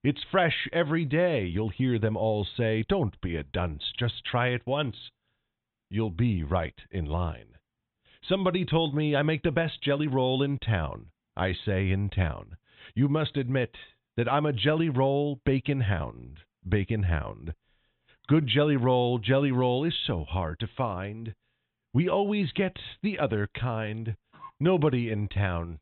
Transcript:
It's fresh every day, you'll hear them all say. Don't be a dunce, just try it once. You'll be right in line. Somebody told me I make the best jelly roll in town. I say in town. You must admit that I'm a jelly roll, bacon hound, bacon hound. Good jelly roll, jelly roll is so hard to find. We always get the other kind. Nobody in town